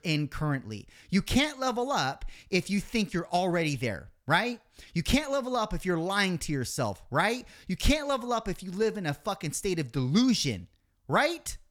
in currently you can't level up if you think you're already there right you can't level up if you're lying to yourself right you can't level up if you live in a fucking state of delusion right